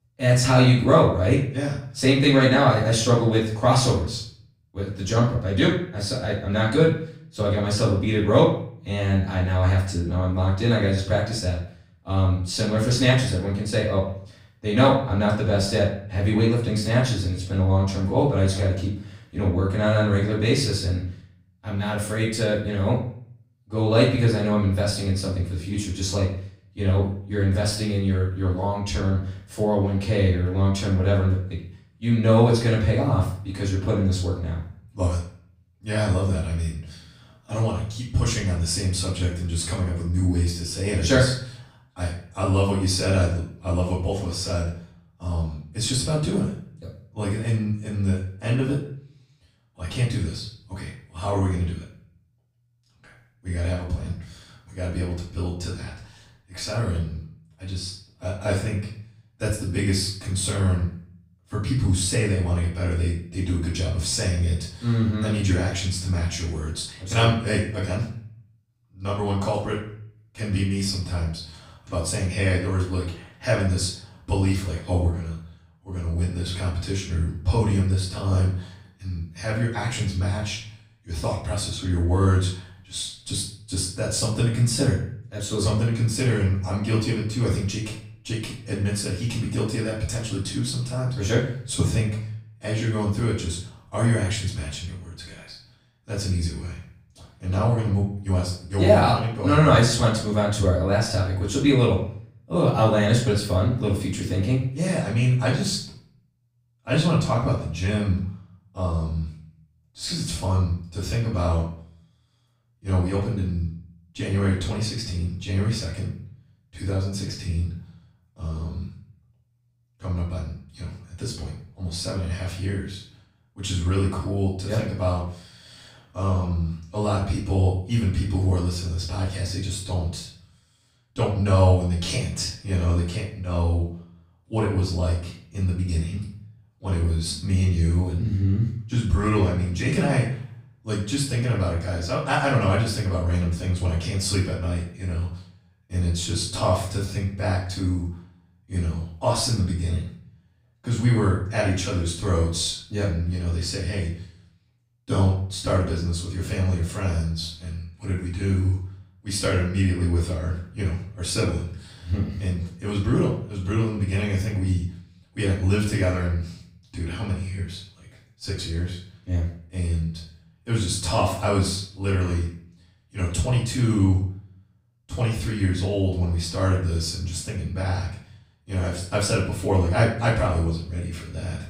that's how you grow, right? Yeah. Same thing right now. I, I struggle with crossovers, with the jump rope. I do. I, I I'm not good, so I got myself a beaded rope, and I now I have to now I'm locked in. I gotta just practice that. Um Similar for snatches. Everyone can say, oh, they know I'm not the best at heavy lifting snatches, and it's been a long-term goal, but I just got to keep, you know, working on it on a regular basis, and I'm not afraid to, you know go light because i know i'm investing in something for the future just like you know you're investing in your your long term 401k or long term whatever And like you know it's going to pay off because you're putting in this work now love it yeah i love that i mean i don't want to keep pushing on the same subject and just coming up with new ways to say it i sure. just i i love what you said i i love what both of us said um it's just about doing it yep like in in the end of it well, i can't do this okay well how are we going to do it we gotta have a plan we gotta be able to build to that et cetera and i just i, I think that's the biggest concern for people who say they want to get better they they do a good job of saying it mm-hmm. i need your actions to match your words Absolutely. and i'm hey again number one culprit can be me sometimes about saying hey or like having this belief like oh we're gonna we're gonna win this competition or podium this time and have your actions matched your thought process or your words just, just, just—that's something to consider. Absolutely, something to consider. And I'm guilty of it too. I think Jake, Jake admits that he can be guilty of that potentially too. Sometimes, for sure. So think, as you're going through it, just are your actions matching your words, guys? That's an easy way. And now we're gonna move. You want go yeah, one more point in? go? No, ahead no, no. On. I just wanted to move on to our last topic, which will be a little, a little outlandish, but it's fun. A little future thinking. Yeah, I mean, I just, I just want to talk about the gym, um, just because it's fun to think about you know we opened in january 2016 january 2nd 2016 um, coming up on you know at this point almost seven and a half years which is really cool to yeah. think about um, a lot of people even people who are listening to this podcast they just don't don't know and they can't you know they can't know what it was like in the beginning when it was me and you and mm-hmm. just brutal i mean jake and i like just thinking about it, guys. I, I don't know. I just think about random things when I can't sleep at night, you know. And it's just tough to think back to, you know, us in the beginning, because we were at each other's throats. Yep. and, You know, they say, hey, don't start a business with your family or friends. And what did we do? We started immediately with our, you know, our sibling. and it was brutal. It was brutal in the beginning. I think we we hadn't lived together in, dude, how many years? Like six years. Yeah. And it was just tough i was literally you know 22 23 years old when we started this and just thinking back you know i've i've said it before like I, I probably wasn't ready for that